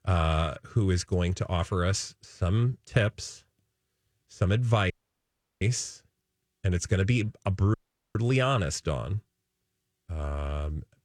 uh Who is going to offer us some tips, some advice, and it's going to be a brutally honest dawn. Um,